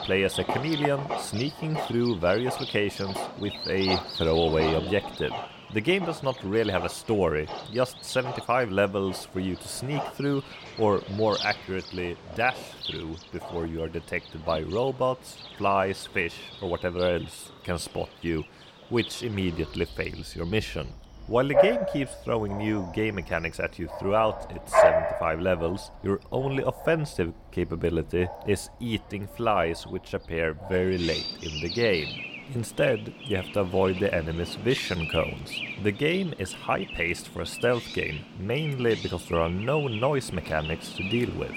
play as a chameleon sneaking through various locations with a throwaway objective the game does not really have a story, just 75 levels for you to sneak through, or more accurately, dash through before you are detected by robots, flies, fish, or whatever else can spot you, which immediately fails your mission. While the game keeps throwing new game mechanics at you throughout its 75 levels, your only offensive capability is eating flies, which appear very late in the game. Instead, you have to avoid the enemy's vision cones. The game is high paced for a stealth game, mainly because there are no noise mechanics to deal